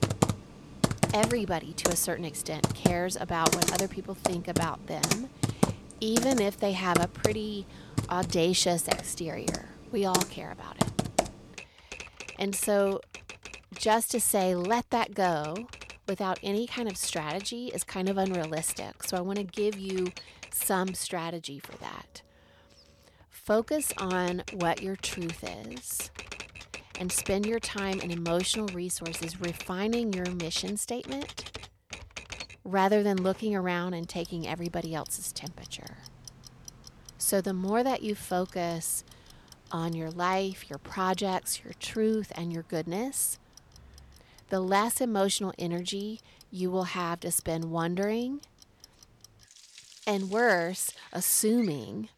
Everybody, to a certain extent, cares about what other people think about them, even if they have a pretty audacious exterior. We all care about it, and so just to say, let that go. Without any kind of strategy is kind of unrealistic. So, I want to give you some strategy for that. Focus on what your truth is and spend your time and emotional resources refining your mission statement rather than looking around and taking everybody else's temperature. So, the more that you focus on your life, your projects, your truth, and your goodness, the less emotional energy you will have to spend wondering and worse, assuming